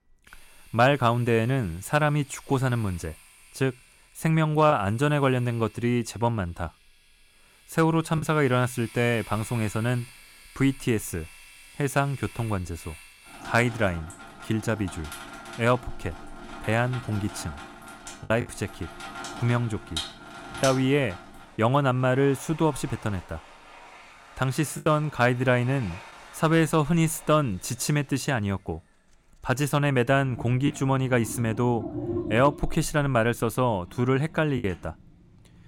말 가운데에는 사람이 죽고 사는 문제, 즉 생명과 안전에 관련된 것들이 제법 많다. 세월호 참사가 일어났을 때 방송에서는 VTS, 해상교통관제소, 가이드라인, 길잡이줄, 에어포켓, 배안공기층, 라이프재킷, 구명조끼 따위에 영어 낱말을 수도 없이 뱉어냈다. 당시 쓰던 가이드라인은 사회에서 흔히 쓰던 지침의 뜻이 아니었고 바지선에 매단 공기주머니가 있음에도 에어포켓이라는 말을 써서 둘을 헷갈리게 했다.